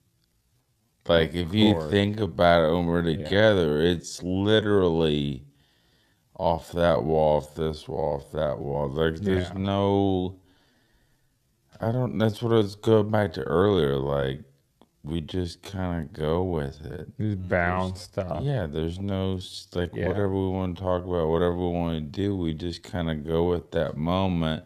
like if you think about it when we're together yeah. it's literally off that wall off this wall off that wall like there's yeah. no i don't that's what i was going back to earlier like we just kind of go with it bounce stuff. yeah there's no like yeah. whatever we want to talk about whatever we want to do we just kind of go with that moment